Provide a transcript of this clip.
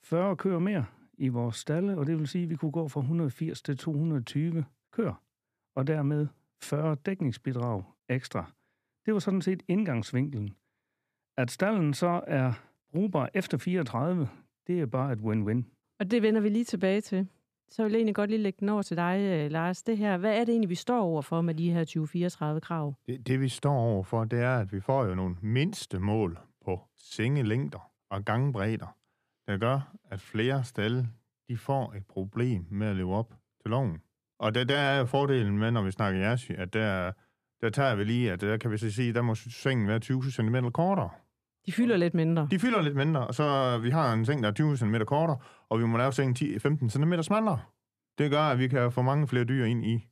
40 køer mere i vores stalle, og det vil sige, at vi kunne gå fra 180 til 220 køer, og dermed 40 dækningsbidrag ekstra. Det var sådan set indgangsvinkelen. At stallen så er brugbar efter 34, det er bare et win-win. Og det vender vi lige tilbage til. Så vil jeg egentlig godt lige lægge den over til dig, Lars. Det her, hvad er det egentlig, vi står overfor med de her 2034 krav? Det, det, vi står for, det er, at vi får jo nogle mindste mål på sengelængder og gangbredder, der gør, at flere stalle, de får et problem med at leve op til loven. Og der er jo fordelen med, når vi snakker jeres, at der, der, tager vi lige, at der kan vi så sige, der må sengen være 20 cm kortere. De fylder lidt mindre. De fylder lidt mindre, og så vi har en seng, der er 20 cm kortere, og vi må lave sengen 10, 15 cm smalere. Det gør, at vi kan få mange flere dyr ind i,